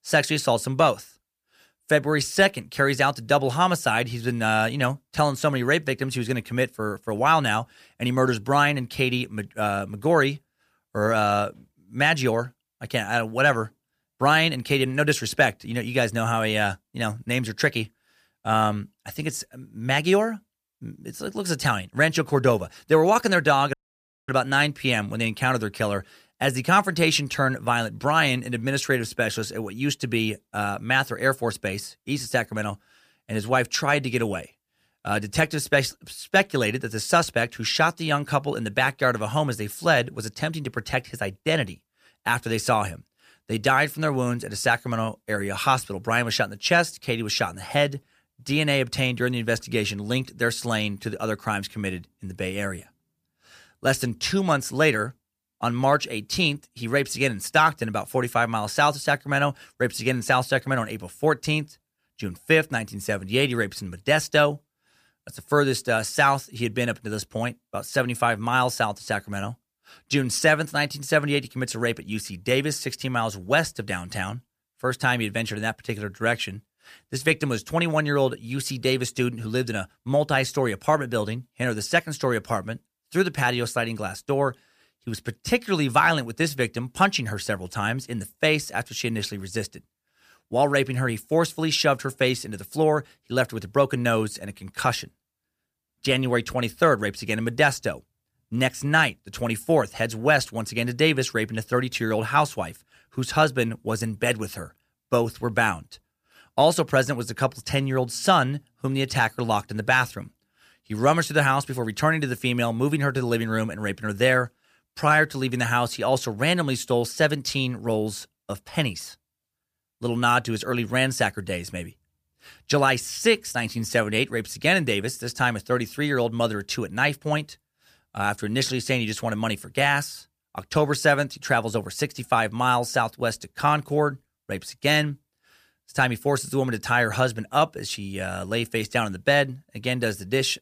sexually assaults them both. February second carries out the double homicide. He's been, uh, you know, telling so many rape victims he was going to commit for for a while now, and he murders Brian and Katie m- uh, Magori or uh, Magior. I can't, I, whatever. Brian and Katie. No disrespect. You know, you guys know how I, uh, You know, names are tricky. Um, I think it's Magior. It's, it looks Italian. Rancho Cordova. They were walking their dog at about nine p.m. when they encountered their killer. As the confrontation turned violent, Brian, an administrative specialist at what used to be uh, Mather Air Force Base, east of Sacramento, and his wife tried to get away. Uh, detectives spec- speculated that the suspect who shot the young couple in the backyard of a home as they fled was attempting to protect his identity after they saw him. They died from their wounds at a Sacramento area hospital. Brian was shot in the chest, Katie was shot in the head. DNA obtained during the investigation linked their slaying to the other crimes committed in the Bay Area. Less than two months later, on March 18th, he rapes again in Stockton, about 45 miles south of Sacramento. Rapes again in South Sacramento on April 14th, June 5th, 1978. He rapes in Modesto. That's the furthest uh, south he had been up to this point, about 75 miles south of Sacramento. June 7th, 1978, he commits a rape at UC Davis, 16 miles west of downtown. First time he ventured in that particular direction. This victim was a 21-year-old UC Davis student who lived in a multi-story apartment building. He entered the second-story apartment through the patio sliding glass door. He was particularly violent with this victim, punching her several times in the face after she initially resisted. While raping her, he forcefully shoved her face into the floor. He left her with a broken nose and a concussion. January 23rd, rapes again in Modesto. Next night, the 24th, heads west once again to Davis, raping a 32 year old housewife whose husband was in bed with her. Both were bound. Also present was the couple's 10 year old son, whom the attacker locked in the bathroom. He rummaged through the house before returning to the female, moving her to the living room, and raping her there. Prior to leaving the house, he also randomly stole 17 rolls of pennies. little nod to his early ransacker days, maybe. July 6, 1978, rapes again in Davis, this time a 33 year old mother of two at knife point, uh, after initially saying he just wanted money for gas. October 7th, he travels over 65 miles southwest to Concord, rapes again. This time he forces the woman to tie her husband up as she uh, lay face down in the bed, again, does the dish